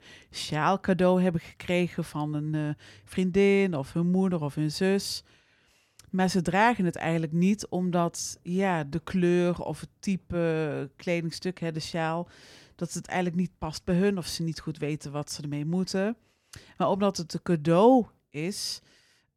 sjaalcadeau hebben gekregen. van een uh, vriendin of hun moeder of hun zus. Maar ze dragen het eigenlijk niet omdat ja, de kleur of het type kledingstuk: hè, de sjaal, dat het eigenlijk niet past bij hun of ze niet goed weten wat ze ermee moeten. Maar omdat het een cadeau is.